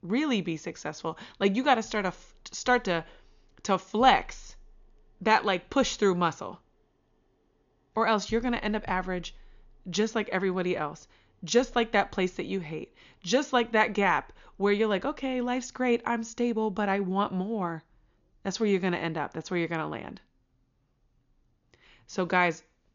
really be successful like you got to start a f- start to to flex that like push through muscle or else you're going to end up average just like everybody else just like that place that you hate just like that gap where you're like okay life's great i'm stable but i want more that's where you're going to end up that's where you're going to land so guys